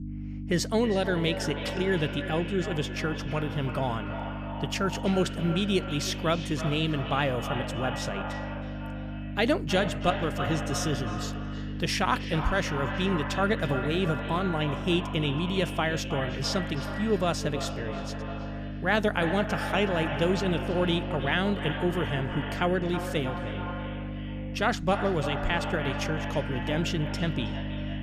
His own letter makes it clear that the elders of his church wanted him gone. The church almost immediately scrubbed his name and bio from its website. I don't judge Butler for his decisions. The shock and pressure of being the target of a wave of online hate in a media firestorm is something few of us have experienced. Rather, I want to highlight those in authority around and over him who cowardly failed him. Josh Butler was a pastor at a church called Redemption Tempe.